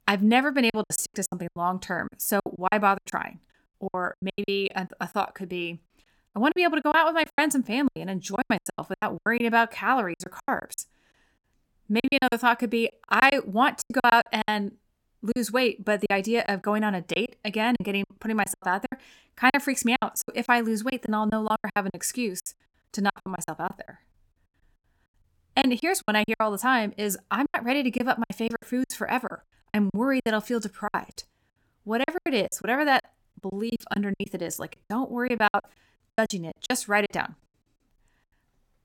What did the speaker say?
i've never been able to stick to something long term so why bother trying or maybe a, th- a thought could be i want to be able to go out with my friends and family and enjoy myself without worrying about calories or carbs maybe another thought could be i want to go out and lose weight but the idea of going on a date again and getting putting myself out there kind of freaks me out so if i lose weight then i'll no longer have an excuse to not put myself out there and here's one i hear all the time is i'm not ready to give up my favorite foods forever i'm worried that i'll feel deprived whatever it is whatever that belief underneath it is like don't worry about judging it just write it down